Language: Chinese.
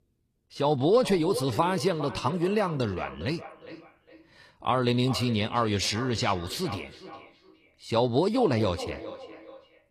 小博却由此发现了唐云亮的软肋。二零零七年二月十日下午四点，小博又来要钱